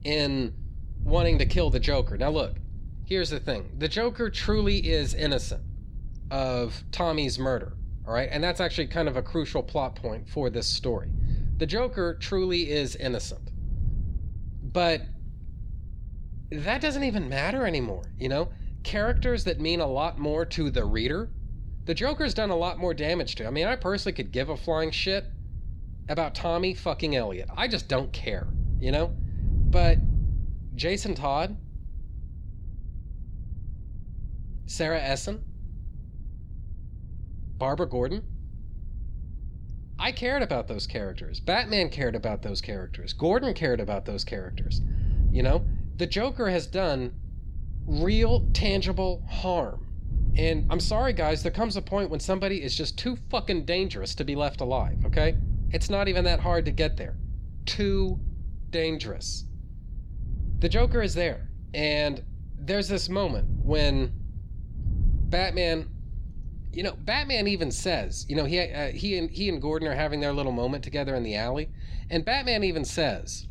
in wanting to kill the joker now look here's the thing the joker truly is innocent of tommy's murder all right and that's actually kind of a crucial plot point for this story the joker truly is innocent but that doesn't even matter anymore, you know? Characters that mean a lot more to the reader, the Joker's done a lot more damage to. I mean, I personally could give a flying shit about Tommy fucking Elliot. I just don't care, you know? But Jason Todd, Sarah Essen, Barbara Gordon, I cared about those characters. Batman cared about those characters. Gordon cared about those characters, you know? the joker has done real tangible harm and i'm sorry guys there comes a point when somebody is just too fucking dangerous to be left alive okay it's not even that hard to get there too dangerous. the joker is there and there's this moment when batman you know batman even says you know he uh, he and he and gordon are having their little moment together in the alley and batman even says.